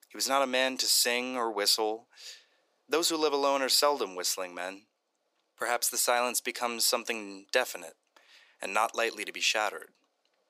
He was not a man to sing or whistle. Those who live alone are seldom whistling men. Perhaps the silence becomes something definite, and not lightly to be shattered.